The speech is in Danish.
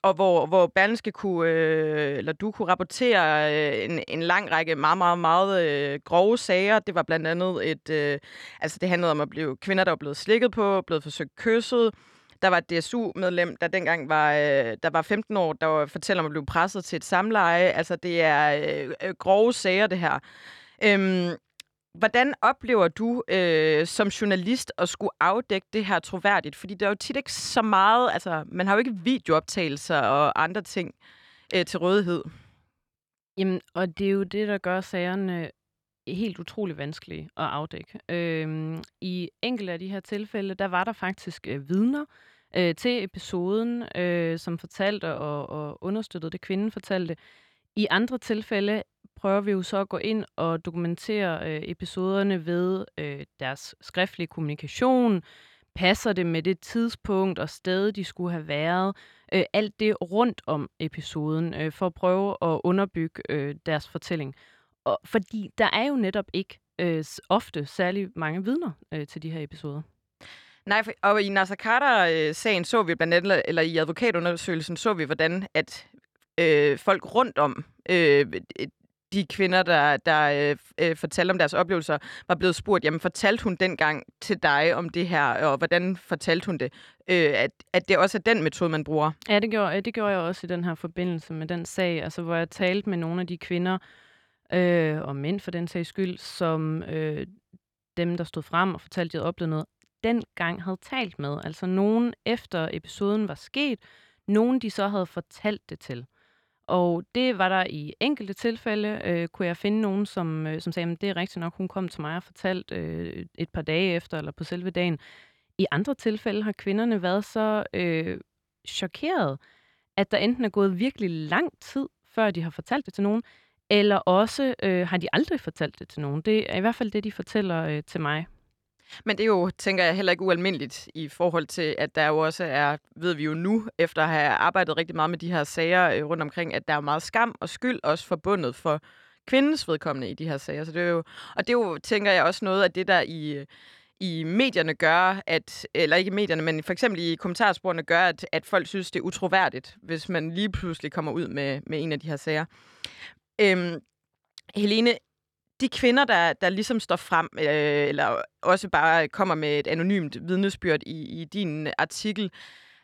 og hvor, hvor kunne, øh, eller du kunne rapportere en, en lang række meget, meget, meget, meget grove sager. Det var blandt andet, et, øh, altså det handlede om at blive kvinder, der var blevet slikket på, blevet forsøgt kysset, der var et DSU-medlem, der dengang var, der var 15 år, der fortæller om at blive presset til et samleje. Altså, det er grove sager, det her. Øhm, hvordan oplever du øh, som journalist at skulle afdække det her troværdigt? Fordi der er jo tit ikke så meget, altså, man har jo ikke videooptagelser og andre ting øh, til rødhed. Jamen, og det er jo det, der gør sagerne helt utrolig vanskelige at afdække. Øhm, I enkelte af de her tilfælde, der var der faktisk vidner, til episoden, øh, som fortalte og, og understøttede det, kvinden fortalte. I andre tilfælde prøver vi jo så at gå ind og dokumentere øh, episoderne ved øh, deres skriftlige kommunikation, passer det med det tidspunkt og sted, de skulle have været, øh, alt det rundt om episoden øh, for at prøve at underbygge øh, deres fortælling. Og fordi der er jo netop ikke øh, ofte særlig mange vidner øh, til de her episoder. Nej, for, og i Nazarkarta-sagen så vi blandt andet, eller i advokatundersøgelsen så vi, hvordan at øh, folk rundt om, øh, de kvinder, der, der øh, fortalte om deres oplevelser, var blevet spurgt, jamen fortalte hun dengang til dig om det her, og hvordan fortalte hun det, øh, at, at det også er den metode, man bruger? Ja det, gjorde, ja, det gjorde jeg også i den her forbindelse med den sag, altså, hvor jeg talte med nogle af de kvinder øh, og mænd for den sags skyld, som øh, dem, der stod frem og fortalte, at de havde oplevet noget dengang havde talt med, altså nogen efter episoden var sket, nogen de så havde fortalt det til. Og det var der i enkelte tilfælde, øh, kunne jeg finde nogen, som, øh, som sagde, at det er rigtigt nok, hun kom til mig og fortalte øh, et par dage efter, eller på selve dagen. I andre tilfælde har kvinderne været så øh, chokeret at der enten er gået virkelig lang tid, før de har fortalt det til nogen, eller også øh, har de aldrig fortalt det til nogen. Det er i hvert fald det, de fortæller øh, til mig. Men det er jo, tænker jeg, heller ikke ualmindeligt i forhold til, at der jo også er, ved vi jo nu, efter at have arbejdet rigtig meget med de her sager rundt omkring, at der er meget skam og skyld også forbundet for kvindens vedkommende i de her sager. Så det er jo, og det er jo, tænker jeg, også noget af det, der i, i medierne gør, at, eller ikke i medierne, men for eksempel i kommentarsporene gør, at, at folk synes, det er utroværdigt, hvis man lige pludselig kommer ud med, med en af de her sager. Øhm, Helene, de kvinder, der, der ligesom står frem, øh, eller også bare kommer med et anonymt vidnesbyrd i, i din artikel,